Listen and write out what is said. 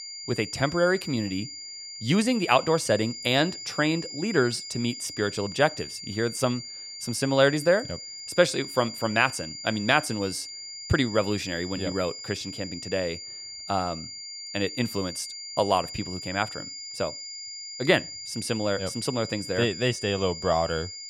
with a temporary community using the outdoor setting and trained leaders to meet spiritual objectives. You hear some some similarities there, yep. especially from from Matson. I mean, Matson was pretty revolutionary when yep. he wrote Christian Camping Today, um, and it influenced a lot of people who came after him. So again, some similar yep. some similar things there. They, they stay a little broader.